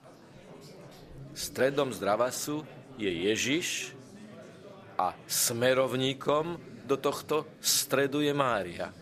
Stredom zdravasu je Ježiš, a smerovníkom do tohto stredu je Mária.